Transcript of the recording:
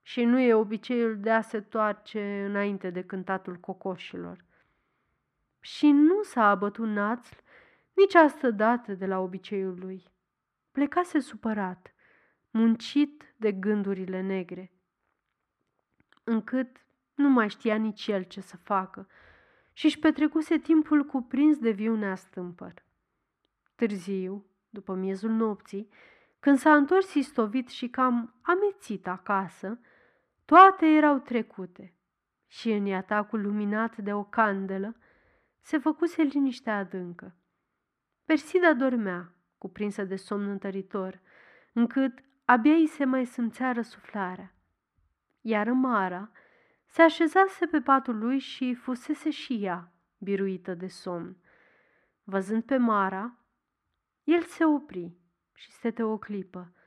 și nu e obiceiul de a se toarce înainte de cântatul cocoșilor." Și nu s-a abătut națl nici astăzi de la obiceiul lui. Plecase supărat, muncit de gândurile negre, încât nu mai știa nici el ce să facă, și își petrecuse timpul cuprins de viunea stâmpăr. Târziu, după miezul nopții, când s-a întors istovit și cam amețit acasă, toate erau trecute, și în iatacul luminat de o candelă se făcuse liniște adâncă. Persida dormea, cuprinsă de somn întăritor, încât abia îi se mai simțea răsuflarea. Iar în Mara, se așezase pe patul lui și fusese și ea, biruită de somn. Văzând pe Mara, el se opri și stete o clipă,